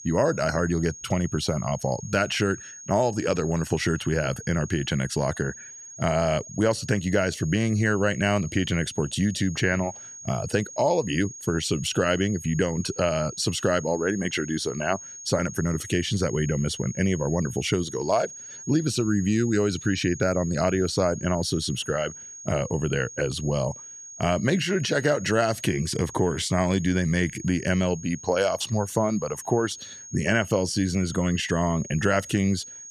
If you are Die Hard, you'll get twenty percent off all that shirt and all of the other wonderful shirts we have in our PHNX locker. Uh, we also thank you guys for being here right now on the PHN Exports YouTube channel. Uh, thank all of you for subscribing. If you don't uh subscribe already, make sure to do so now. Sign up for notifications that way you don't miss when any of our wonderful shows go live. Leave us a review. We always appreciate that on the audio side, and also subscribe uh over there as well. Uh, make sure to check out DraftKings, of course. Not only do they make the MLB playoffs more fun, but of course, the NFL season is going strong and DraftKings.